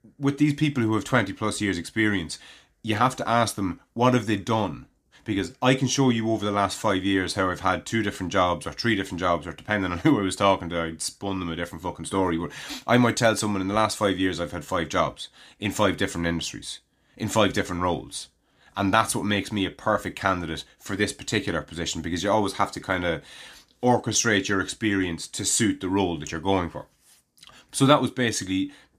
with these people who have 20 plus years' experience, you have to ask them, what have they done? Because I can show you over the last five years how I've had two different jobs or three different jobs, or depending on who I was talking to, I'd spun them a different fucking story. Where I might tell someone, in the last five years, I've had five jobs in five different industries, in five different roles. And that's what makes me a perfect candidate for this particular position because you always have to kind of orchestrate your experience to suit the role that you're going for. So, that was basically